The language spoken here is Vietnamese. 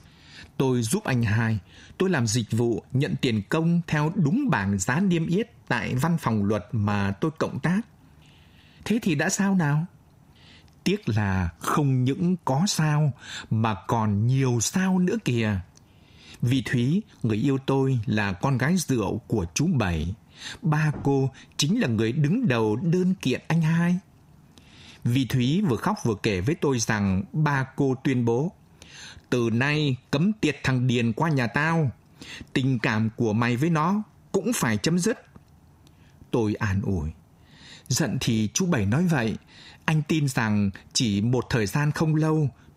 tôi giúp anh hai tôi làm dịch vụ nhận tiền công theo đúng bảng giá niêm yết tại văn phòng luật mà tôi cộng tác thế thì đã sao nào tiếc là không những có sao mà còn nhiều sao nữa kìa vì thúy người yêu tôi là con gái rượu của chú bảy ba cô chính là người đứng đầu đơn kiện anh hai vì thúy vừa khóc vừa kể với tôi rằng ba cô tuyên bố từ nay cấm tiệt thằng điền qua nhà tao tình cảm của mày với nó cũng phải chấm dứt tôi an ủi giận thì chú bảy nói vậy anh tin rằng chỉ một thời gian không lâu